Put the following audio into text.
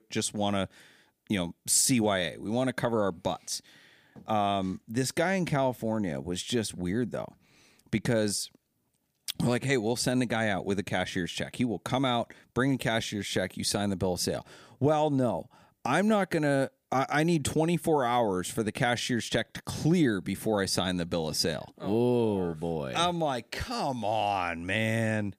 just want to, you know, CYA, we want to cover our butts. Um, this guy in California was just weird, though, because like, hey, we'll send a guy out with a cashier's check. He will come out, bring a cashier's check, you sign the bill of sale. Well, no, I'm not gonna. I, I need 24 hours for the cashier's check to clear before I sign the bill of sale. Oh, oh boy. I'm like, come on, man.